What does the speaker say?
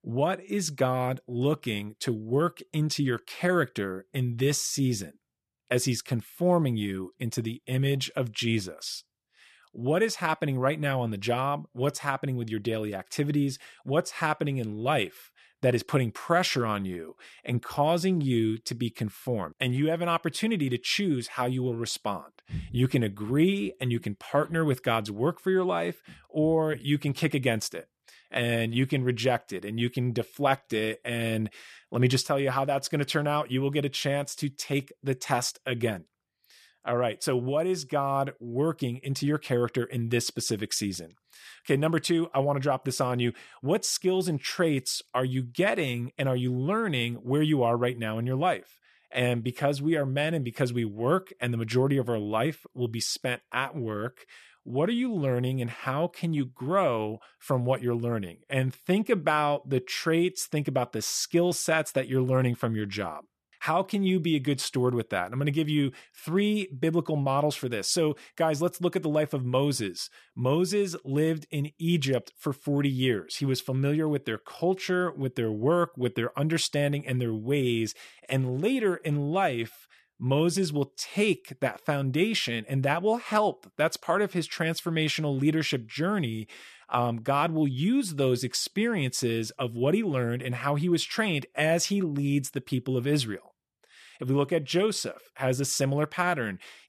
What is God looking to work into your character in this season as He's conforming you into the image of Jesus? What is happening right now on the job? What's happening with your daily activities? What's happening in life? That is putting pressure on you and causing you to be conformed. And you have an opportunity to choose how you will respond. You can agree and you can partner with God's work for your life, or you can kick against it and you can reject it and you can deflect it. And let me just tell you how that's gonna turn out. You will get a chance to take the test again. All right, so what is God working into your character in this specific season? Okay, number two, I wanna drop this on you. What skills and traits are you getting and are you learning where you are right now in your life? And because we are men and because we work and the majority of our life will be spent at work, what are you learning and how can you grow from what you're learning? And think about the traits, think about the skill sets that you're learning from your job. How can you be a good steward with that? I'm going to give you three biblical models for this. So, guys, let's look at the life of Moses. Moses lived in Egypt for 40 years. He was familiar with their culture, with their work, with their understanding and their ways. And later in life, Moses will take that foundation and that will help. That's part of his transformational leadership journey. Um, God will use those experiences of what he learned and how he was trained as he leads the people of Israel if we look at joseph has a similar pattern